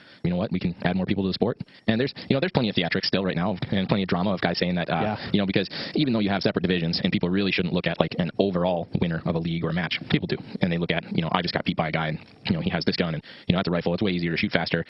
you know what we can add more people to the sport and there's you know there's plenty of theatrics still right now and plenty of drama of guys saying that uh yeah. you know because even though you have separate divisions and people really shouldn't look at like an overall winner of a league or a match people do and they look at you know i just got beat by a guy and you know, he has this gun and, you know, that's a rifle. it's way easier to shoot faster.